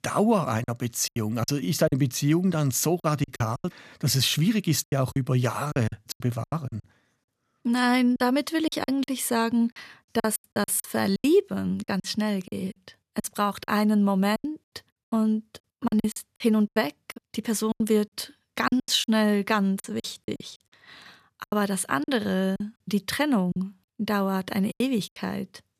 Dauer einer Beziehung? Also ist eine Beziehung dann so radikal, dass es schwierig ist, die auch über Jahre zu bewahren? Nein, damit will ich eigentlich sagen, dass das Verlieben ganz schnell geht. Es braucht einen Moment, und man ist hin und weg, die Person wird ganz schnell ganz wichtig. Aber das andere, die Trennung, dauert eine Ewigkeit.